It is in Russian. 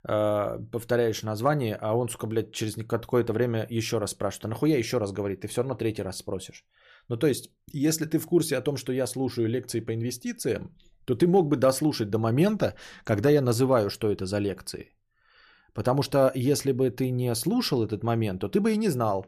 Повторяешь название, а он, сука, блядь, через какое-то время еще раз спрашивает: А нахуя еще раз говорит? Ты все равно третий раз спросишь. Ну, то есть, если ты в курсе о том, что я слушаю лекции по инвестициям, то ты мог бы дослушать до момента, когда я называю, что это за лекции. Потому что, если бы ты не слушал этот момент, то ты бы и не знал,